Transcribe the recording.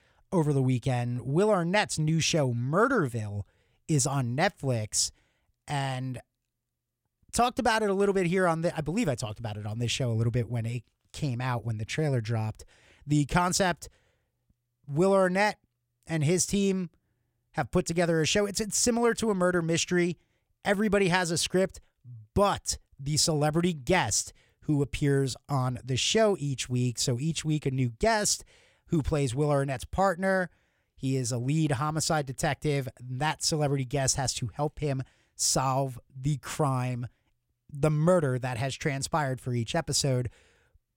over the weekend will arnett's new show murderville is on netflix and talked about it a little bit here on the i believe i talked about it on this show a little bit when it came out when the trailer dropped the concept will arnett and his team have put together a show it's, it's similar to a murder mystery everybody has a script but the celebrity guest who appears on the show each week. So each week, a new guest who plays Will Arnett's partner. He is a lead homicide detective. That celebrity guest has to help him solve the crime, the murder that has transpired for each episode.